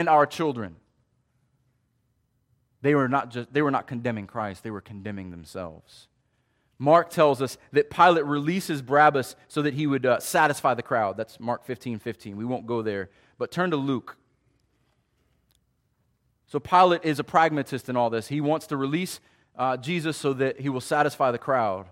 our children. They were not, just, they were not condemning Christ, they were condemning themselves. Mark tells us that Pilate releases Barabbas so that he would uh, satisfy the crowd. That's Mark 15 15. We won't go there, but turn to Luke so pilate is a pragmatist in all this he wants to release uh, jesus so that he will satisfy the crowd